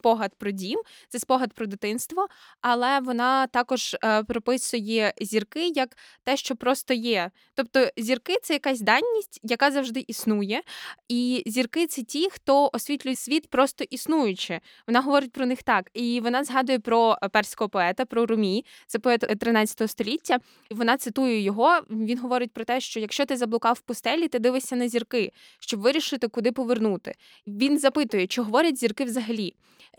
про дім, це спогад про дитинство. Але вона також прописує зірки як те, що просто є. Тобто, зірки це якась данність, яка завжди існує. І зірки це ті, хто освітлює світ просто існуючи. Вона говорить про них так, і вона згадує про перського поета, про румі, це поет 13 століття. і Вона цитує його. Він говорить про те, що якщо ти заблукав в пустелі, ти дивишся на зірки, щоб вирішити, куди повернути. Він запитує, чи говорять зірки взагалі.